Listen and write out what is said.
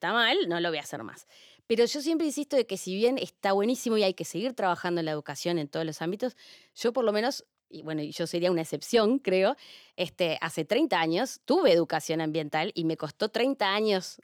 mal, no lo voy a hacer más. Pero yo siempre insisto de que si bien está buenísimo y hay que seguir trabajando en la educación en todos los ámbitos, yo por lo menos, y bueno, yo sería una excepción, creo, este, hace 30 años tuve educación ambiental y me costó 30 años.